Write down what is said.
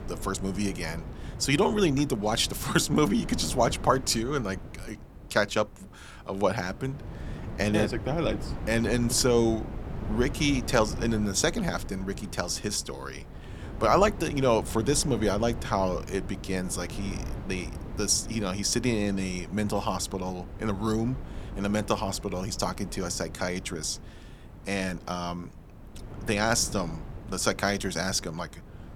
the first movie again. So you don't really need to watch the first movie; you could just watch part two and like catch up of what happened. And yeah, it, it's like the highlights. And and okay. so ricky tells and in the second half then ricky tells his story but i like the you know for this movie i liked how it begins like he the this, you know he's sitting in a mental hospital in a room in a mental hospital he's talking to a psychiatrist and um, they asked him the psychiatrist asked him like